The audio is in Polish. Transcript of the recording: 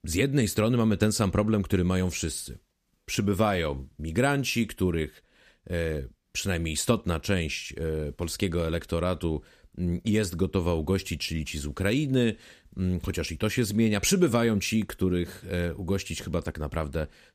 z jednej strony mamy ten sam problem, który mają wszyscy: przybywają migranci, których, przynajmniej istotna część polskiego elektoratu jest gotowa ugościć, czyli ci z Ukrainy. Chociaż i to się zmienia. Przybywają ci, których ugościć chyba tak naprawdę